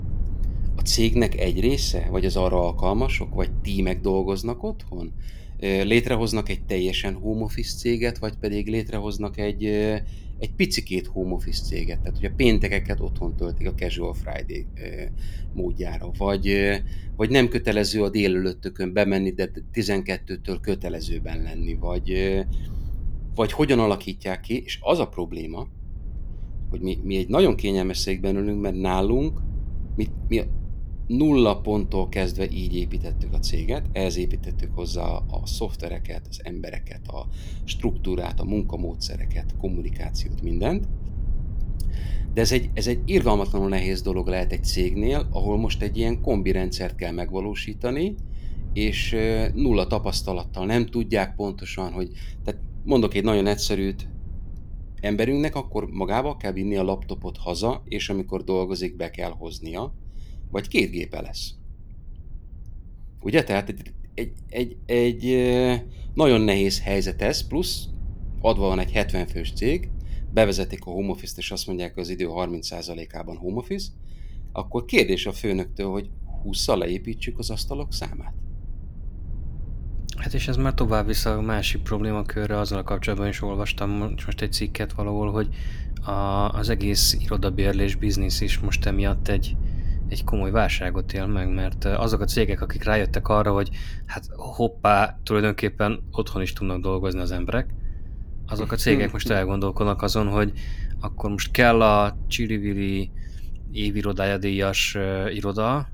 A cégnek egy része, vagy az arra alkalmasok, vagy tímek dolgoznak otthon? Létrehoznak egy teljesen home office céget, vagy pedig létrehoznak egy, egy picikét home office céget, tehát hogy a péntekeket otthon töltik a casual Friday módjára, vagy, vagy nem kötelező a délülöttökön bemenni, de 12-től kötelezőben lenni, vagy, vagy hogyan alakítják ki, és az a probléma, hogy mi, mi egy nagyon kényelmes székben ülünk, mert nálunk mi, mi nulla ponttól kezdve így építettük a céget, ehhez építettük hozzá a szoftvereket, az embereket, a struktúrát, a munkamódszereket, kommunikációt, mindent. De ez egy, ez egy irgalmatlanul nehéz dolog lehet egy cégnél, ahol most egy ilyen kombi rendszert kell megvalósítani, és nulla tapasztalattal nem tudják pontosan, hogy, tehát mondok egy nagyon egyszerűt, emberünknek akkor magával kell vinni a laptopot haza, és amikor dolgozik, be kell hoznia, vagy két gépe lesz. Ugye? Tehát egy, egy, egy nagyon nehéz helyzet ez, plusz adva van egy 70 fős cég, bevezetik a home office és azt mondják, hogy az idő 30%-ában home office, akkor kérdés a főnöktől, hogy 20-szal leépítsük az asztalok számát. Hát és ez már tovább vissza a másik problémakörre, azzal a kapcsolatban is olvastam most egy cikket valahol, hogy a, az egész irodabérlés biznisz is most emiatt egy, egy komoly válságot él meg, mert azok a cégek, akik rájöttek arra, hogy hát hoppá, tulajdonképpen otthon is tudnak dolgozni az emberek, azok a cégek most elgondolkodnak azon, hogy akkor most kell a csirivili viri évirodája Díjas iroda,